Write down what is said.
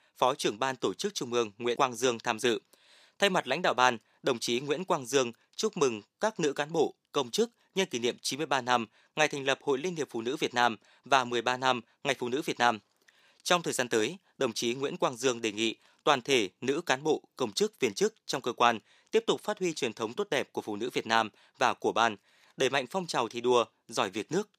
Phó trưởng ban Tổ chức Trung ương Nguyễn Quang Dương tham dự. Thay mặt lãnh đạo ban, đồng chí Nguyễn Quang Dương chúc mừng các nữ cán bộ công chức nhân kỷ niệm 93 năm ngày thành lập Hội Liên hiệp Phụ nữ Việt Nam và 13 năm ngày Phụ nữ Việt Nam. Trong thời gian tới, đồng chí Nguyễn Quang Dương đề nghị toàn thể nữ cán bộ, công chức, viên chức trong cơ quan tiếp tục phát huy truyền thống tốt đẹp của phụ nữ Việt Nam và của ban, đẩy mạnh phong trào thi đua giỏi việc nước,